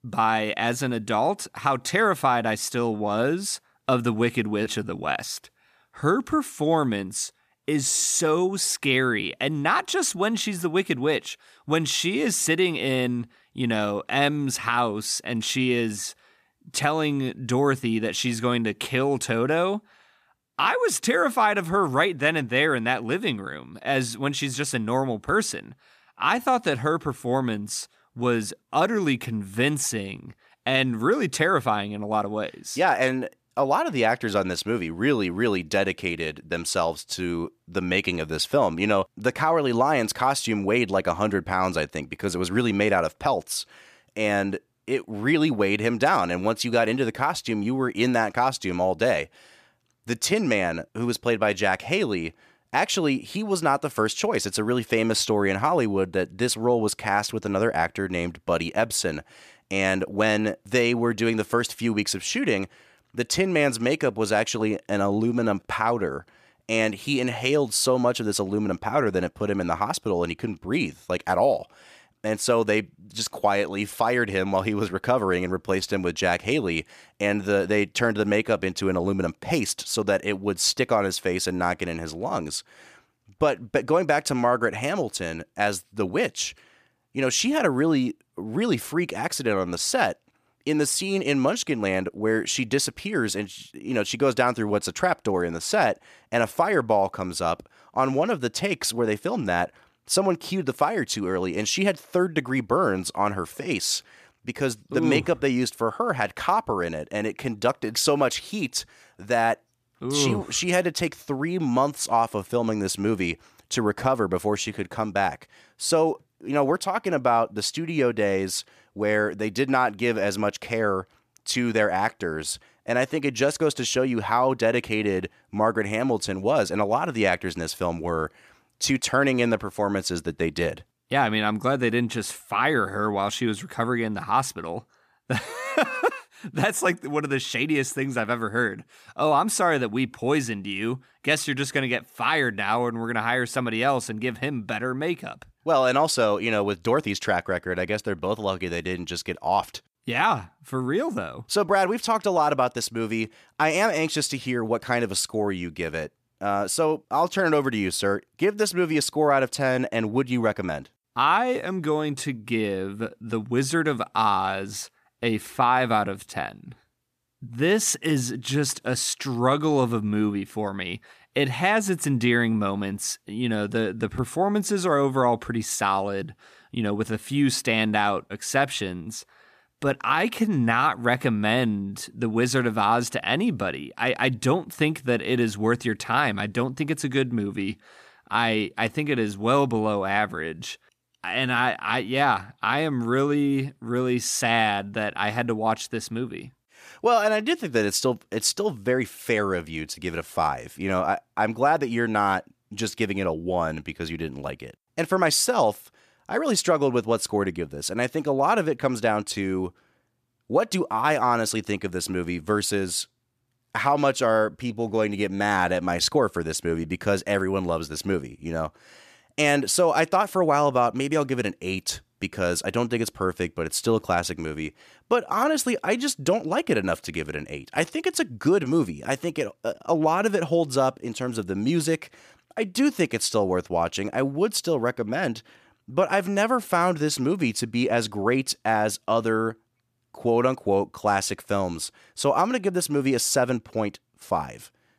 by as an adult how terrified I still was of the wicked witch of the west. Her performance is so scary and not just when she's the wicked witch, when she is sitting in, you know, M's house and she is telling Dorothy that she's going to kill Toto. I was terrified of her right then and there in that living room as when she's just a normal person. I thought that her performance was utterly convincing and really terrifying in a lot of ways. Yeah, and a lot of the actors on this movie really, really dedicated themselves to the making of this film. You know, the Cowardly Lion's costume weighed like 100 pounds, I think, because it was really made out of pelts and it really weighed him down. And once you got into the costume, you were in that costume all day. The Tin Man, who was played by Jack Haley, Actually, he was not the first choice. It's a really famous story in Hollywood that this role was cast with another actor named Buddy Ebsen. And when they were doing the first few weeks of shooting, the tin man's makeup was actually an aluminum powder, and he inhaled so much of this aluminum powder that it put him in the hospital and he couldn't breathe like at all. And so they just quietly fired him while he was recovering, and replaced him with Jack Haley. And the, they turned the makeup into an aluminum paste so that it would stick on his face and not get in his lungs. But, but going back to Margaret Hamilton as the witch, you know, she had a really, really freak accident on the set in the scene in Munchkinland where she disappears, and she, you know, she goes down through what's a trap door in the set, and a fireball comes up on one of the takes where they filmed that. Someone cued the fire too early and she had third degree burns on her face because the Ooh. makeup they used for her had copper in it and it conducted so much heat that Ooh. she she had to take three months off of filming this movie to recover before she could come back. So, you know, we're talking about the studio days where they did not give as much care to their actors. And I think it just goes to show you how dedicated Margaret Hamilton was, and a lot of the actors in this film were to turning in the performances that they did. Yeah, I mean, I'm glad they didn't just fire her while she was recovering in the hospital. That's like one of the shadiest things I've ever heard. Oh, I'm sorry that we poisoned you. Guess you're just going to get fired now and we're going to hire somebody else and give him better makeup. Well, and also, you know, with Dorothy's track record, I guess they're both lucky they didn't just get offed. Yeah, for real though. So, Brad, we've talked a lot about this movie. I am anxious to hear what kind of a score you give it. Uh, so, I'll turn it over to you, sir. Give this movie a score out of 10, and would you recommend? I am going to give The Wizard of Oz a 5 out of 10. This is just a struggle of a movie for me. It has its endearing moments. You know, the, the performances are overall pretty solid, you know, with a few standout exceptions but i cannot recommend the wizard of oz to anybody I, I don't think that it is worth your time i don't think it's a good movie i, I think it is well below average and I, I yeah i am really really sad that i had to watch this movie well and i do think that it's still it's still very fair of you to give it a five you know I, i'm glad that you're not just giving it a one because you didn't like it and for myself I really struggled with what score to give this. And I think a lot of it comes down to what do I honestly think of this movie versus how much are people going to get mad at my score for this movie because everyone loves this movie, you know? And so I thought for a while about maybe I'll give it an eight because I don't think it's perfect, but it's still a classic movie. But honestly, I just don't like it enough to give it an eight. I think it's a good movie. I think it, a lot of it holds up in terms of the music. I do think it's still worth watching. I would still recommend. But I've never found this movie to be as great as other quote unquote classic films. So I'm going to give this movie a 7.5.